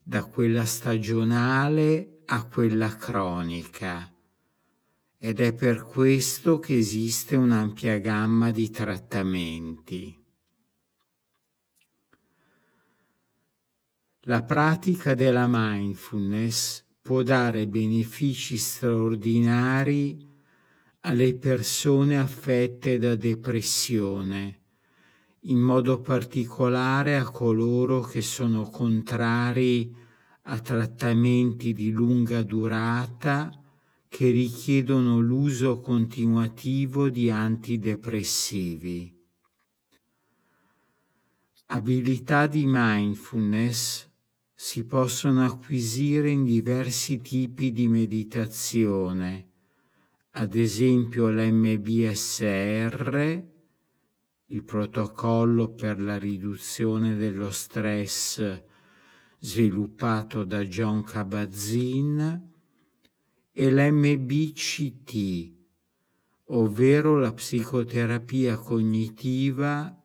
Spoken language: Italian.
da quella stagionale a quella cronica. Ed è per questo che esiste un'ampia gamma di trattamenti. La pratica della mindfulness può dare benefici straordinari alle persone affette da depressione, in modo particolare a coloro che sono contrari a trattamenti di lunga durata che richiedono l'uso continuativo di antidepressivi. Abilità di mindfulness si possono acquisire in diversi tipi di meditazione, ad esempio l'MBSR, il protocollo per la riduzione dello stress sviluppato da John Cabazzin e l'MBCT, ovvero la psicoterapia cognitiva